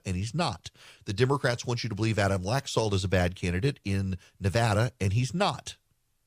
and he's not. The Democrats want you to believe Adam Laxalt is a bad candidate in Nevada, and he's not.